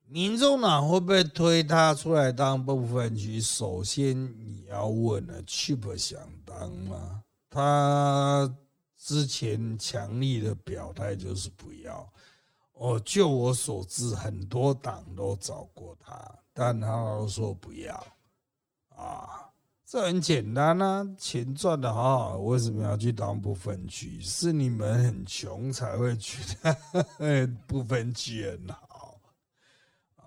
民众党会不会推他出来当部分区？首先你要问了，去不想当吗？他之前强力的表态就是不要。哦，就我所知，很多党都找过他，但他都说不要。啊，这很简单啊，钱赚的好好，为什么要去当部分区？是你们很穷才会去得部 分区很好。